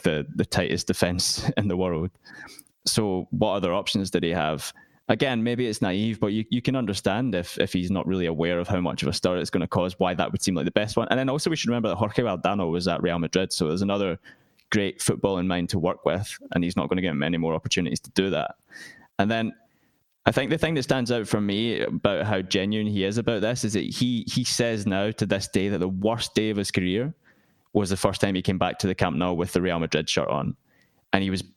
the, the tightest defense in the world. So what other options did he have? again maybe it's naive but you, you can understand if if he's not really aware of how much of a stir it's going to cause why that would seem like the best one and then also we should remember that jorge valdano was at real madrid so there's another great football in mind to work with and he's not going to get many more opportunities to do that and then i think the thing that stands out for me about how genuine he is about this is that he, he says now to this day that the worst day of his career was the first time he came back to the camp now with the real madrid shirt on and he was